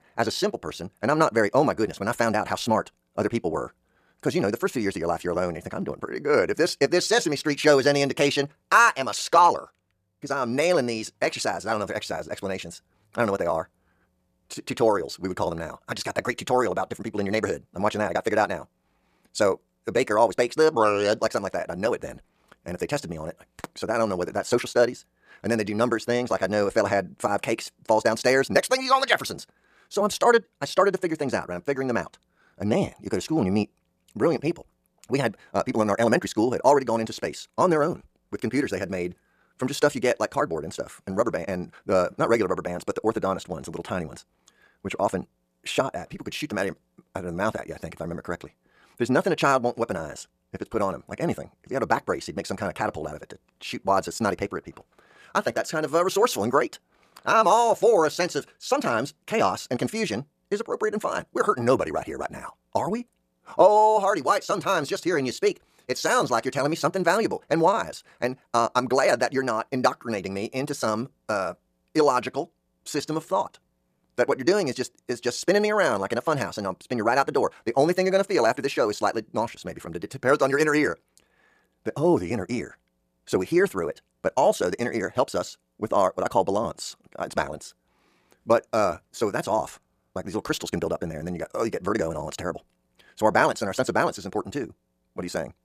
as a simple person, and I'm not very. Oh my goodness! When I found out how smart other people were, because you know the first few years of your life you're alone, and you think I'm doing pretty good. If this, if this Sesame Street show is any indication. I am a scholar because I'm nailing these exercises. I don't know if they're exercises, explanations. I don't know what they are. Tutorials, we would call them now. I just got that great tutorial about different people in your neighborhood. I'm watching that. I got figured out now. So, a baker always bakes the bread like something like that. I know it then. And if they tested me on it, I, so that I don't know whether that's social studies and then they do numbers things like i would know a fella had five cakes falls downstairs next thing he's on the jeffersons so i started i started to figure things out right i'm figuring them out. and then you go to school and you meet brilliant people we had uh, people in our elementary school who had already gone into space on their own with computers they had made from just stuff you get like cardboard and stuff and rubber band and the not regular rubber bands but the orthodontist ones the little tiny ones which are often shot at people could shoot them out of, your, out of the mouth at you i think if i remember correctly there's nothing a child won't weaponize if it's put on him like anything if he had a back brace he'd make some kind of catapult out of it to shoot wads of snotty paper at people I think that's kind of uh, resourceful and great. I'm all for a sense of sometimes chaos and confusion is appropriate and fine. We're hurting nobody right here, right now, are we? Oh, Hardy White, sometimes just hearing you speak, it sounds like you're telling me something valuable and wise. And uh, I'm glad that you're not indoctrinating me into some. Uh, Illogical system of thought. That what you're doing is just is just spinning me around like in a funhouse, and I'll spin you right out the door. The only thing you're going to feel after this show is slightly nauseous, maybe from the parents on your inner ear. The oh, the inner ear. So we hear through it, but also the inner ear helps us with our what I call balance. It's balance, but uh. So if that's off. Like these little crystals can build up in there, and then you got oh, you get vertigo and all. It's terrible. So our balance and our sense of balance is important too. What are you saying?